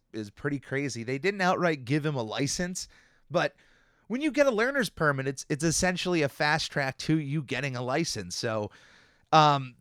is pretty crazy. They didn't outright give him a license, but when you get a learner's permit, it's, it's essentially a fast track to you getting a license. So, um